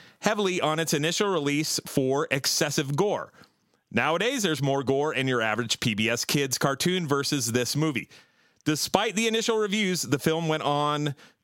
heavily on its initial release for excessive gore. Nowadays there's more gore in your average PBS kids cartoon versus this movie. Despite the initial reviews, the film went on